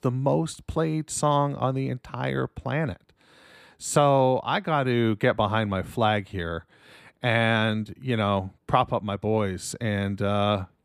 the most played song on the entire planet so i got to get behind my flag here and you know, prop up my boys, and